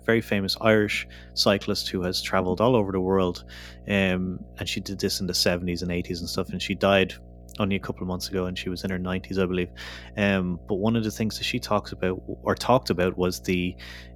very famous Irish cyclist who has travelled all over the world, um, and she did this in the seventies and eighties and stuff. And she died only a couple of months ago, and she was in her nineties, I believe. Um, but one of the things that she talks about or talked about was the